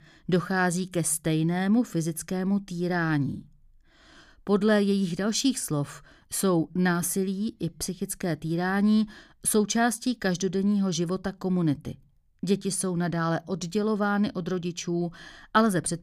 dochází ke stejnému fyzickému týrání. Podle jejich dalších slov jsou násilí i psychické týrání součástí každodenního života komunity. Děti jsou nadále oddělovány od rodičů, ale lze